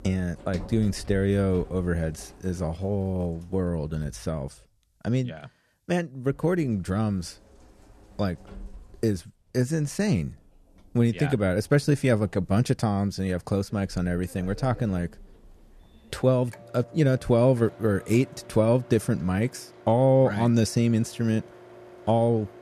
And like doing stereo overheads is a whole world in itself. I mean yeah. man, recording drums. Like, is is insane when you yeah. think about it. Especially if you have like a bunch of toms and you have close mics on everything. We're talking like twelve, uh, you know, twelve or, or eight to twelve different mics all right. on the same instrument, all